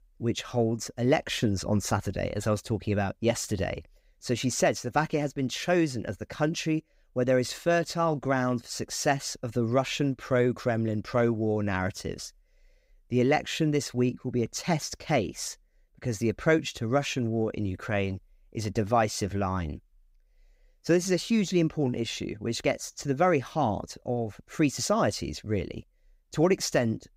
which holds elections on saturday as i was talking about yesterday so she said, Slovakia has been chosen as the country where there is fertile ground for success of the Russian pro Kremlin, pro war narratives. The election this week will be a test case because the approach to Russian war in Ukraine is a divisive line. So, this is a hugely important issue which gets to the very heart of free societies, really. To what extent